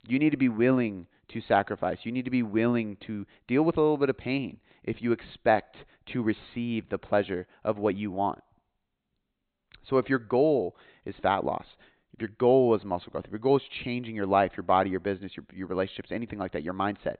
you need to be willing to sacrifice you need to be willing to deal with a little bit of pain if you expect to receive the pleasure of what you want so if your goal is fat loss if your goal is muscle growth if your goal is changing your life your body your business your, your relationships anything like that your mindset